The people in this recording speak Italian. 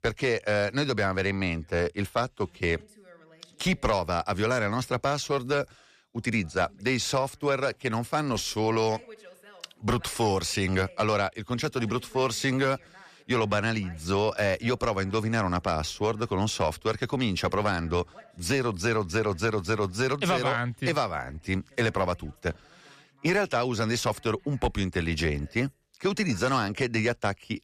perché eh, noi dobbiamo avere in mente il fatto che chi prova a violare la nostra password utilizza dei software che non fanno solo brute forcing. Allora, il concetto di brute forcing... Io lo banalizzo. Eh, io provo a indovinare una password con un software che comincia provando 0000000 000 000 e, e va avanti e le prova tutte. In realtà usano dei software un po' più intelligenti che utilizzano anche degli attacchi